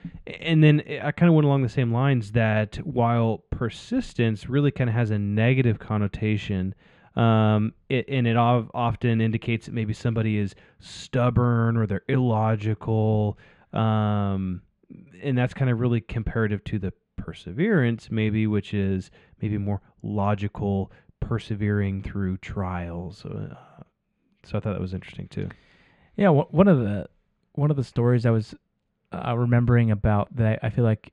and then I kind of went along the same lines that while persistence really kind of has a negative connotation, um, it, and it ov- often indicates that maybe somebody is stubborn or they're illogical, um, and that's kind of really comparative to the perseverance, maybe which is maybe more logical. Persevering through trials, uh, so I thought that was interesting too. Yeah, w- one of the one of the stories I was uh, remembering about that I, I feel like